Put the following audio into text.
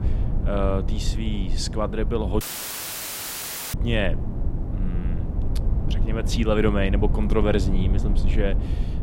té svý skvadry byl hodně hmm, řekněme, cílevědomý nebo kontroverzní. Myslím si, že,